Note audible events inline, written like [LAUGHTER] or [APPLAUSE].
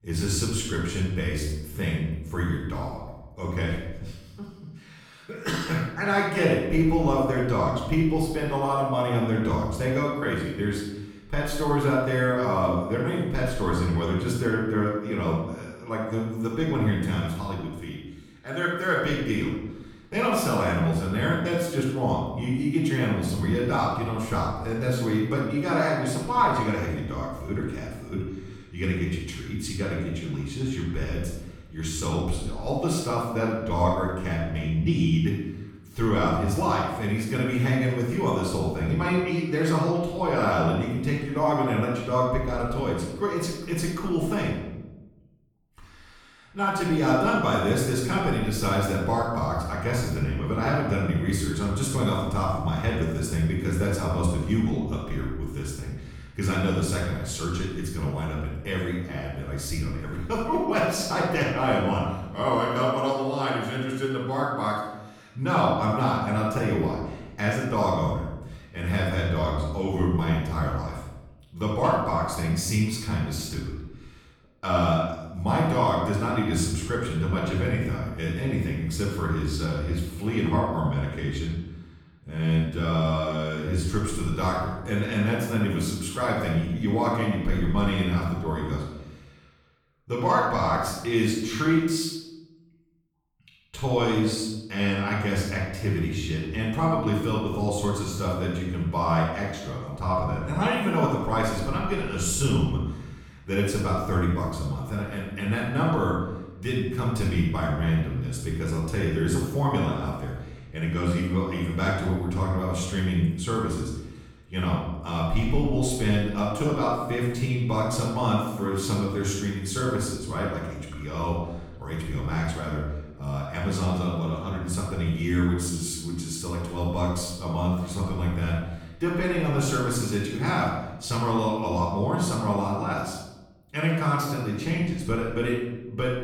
is a subscription based thing for your dog okay [LAUGHS] and i get it people love their dogs people spend a lot of money on their dogs they go crazy there's pet stores out there uh, they're not even pet stores anymore they're just they're, they're you know like the, the big one here in town is hollywood feed and they're, they're a big deal they don't sell animals in there. That's just wrong. You, you get your animals somewhere. You adopt. You don't shop. And that's the way you, But you got to have your supplies. You got to have your dog food or cat food. You got to get your treats. You got to get your leashes, your beds, your soaps, all the stuff that a dog or a cat may need throughout his life. And he's going to be hanging with you on this whole thing. He might, he, there's a whole toy aisle, and you can take your dog in there and let your dog pick out a toy. It's a great. It's a, It's a cool thing. Not to be outdone by this, this company decides that Barkbox, I guess is the name of it. I haven't done any research. I'm just going off the top of my head with this thing because that's how most of you will appear with this thing. Because I know the second I search it, it's going to wind up in every ad that I see on every other website that I am on. Oh, I got one on the line. He's interested in the Barkbox. No, I'm not. And I'll tell you why. As a dog owner and have had dogs over my entire life, the Barkbox thing seems kind of stupid. Uh, my dog does not need a subscription to much of anything, uh, anything except for his uh, his flea and heartworm medication and uh, his trips to the doctor, and and that's not even a subscribe thing. You, you walk in, you pay your money, and out the door he goes. The Bark Box is treats, toys, and I guess activity shit, and probably filled with all sorts of stuff that you can buy extra on top of that. And I don't even know what the price is, but I'm going to assume. That it's about 30 bucks a month. And, and and that number didn't come to me by randomness because I'll tell you, there is a formula out there. And it goes even, even back to what we are talking about with streaming services. You know, uh, people will spend up to about 15 bucks a month for some of their streaming services, right? Like HBO or HBO Max, rather. Uh, Amazon's on what, 100 and something a year, which is, which is still like 12 bucks a month or something like that, depending on the services that you have. Some are a, little, a lot more, some are a lot less. And it constantly changes, but but it but